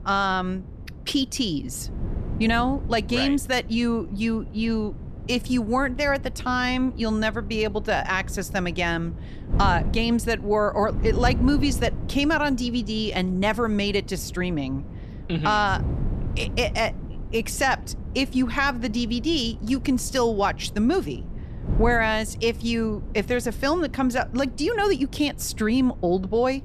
um pt's you know like games right. that you you you if you weren't there at the time you'll never be able to access them again uh games that were or it, like movies that came out on dvd and never made it to streaming mm-hmm. uh it, it, it, except if you have the dvd you can still watch the movie Whereas if you if there's a film that comes out like do you know that you can't stream Old Boy,